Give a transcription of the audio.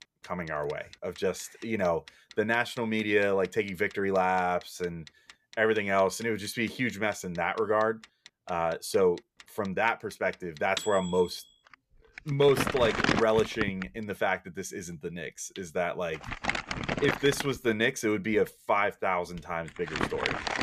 coming our way of just you know the national media like taking victory laps and everything else, and it would just be a huge mess in that regard. Uh, so, from that perspective, that's where I'm most most like relishing in the fact that this isn't the Knicks. Is that like if this was the Knicks, it would be a five thousand times bigger story.